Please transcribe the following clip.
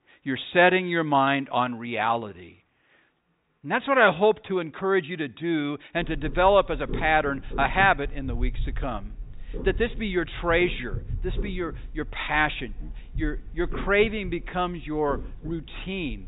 You're setting your mind on reality. And that's what I hope to encourage you to do and to develop as a pattern, a habit in the weeks to come. That this be your treasure. This be your, your passion. Your, your craving becomes your routine,